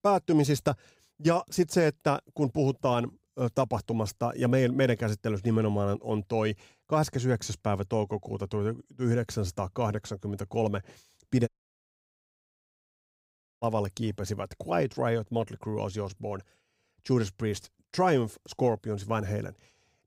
päättymisistä, ja sitten se, että kun puhutaan tapahtumasta, ja meidän, meidän käsittelys nimenomaan on toi 29. päivä toukokuuta 1983 pidetty lavalla kiipesivät Quiet Riot, Motley Crue, Ozzy Judas Priest, Triumph Scorpions, vain heidän,